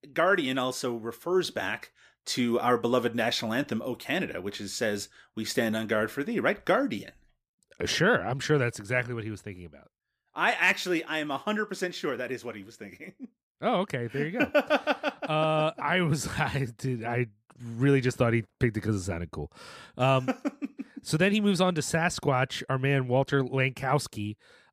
Guardian also refers back to our beloved national anthem, O Canada, which is, says, We stand on guard for thee, right? Guardian. Uh, sure. I'm sure that's exactly what he was thinking about. I actually, I am 100% sure that is what he was thinking. oh okay there you go uh, i was i did i really just thought he picked it because it sounded cool um, so then he moves on to sasquatch our man walter lankowski